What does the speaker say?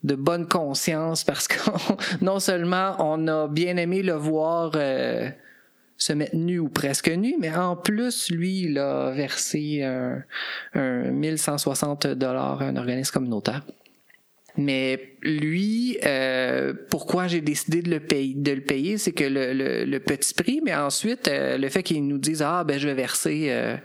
de bonne conscience parce que non seulement on a bien aimé le voir. Euh, se mettre nu ou presque nu, mais en plus, lui, il a versé un, un 1160 à un organisme communautaire. Mais lui, euh, pourquoi j'ai décidé de le, paye, de le payer, c'est que le, le, le petit prix, mais ensuite, euh, le fait qu'il nous dise Ah, ben, je vais verser euh,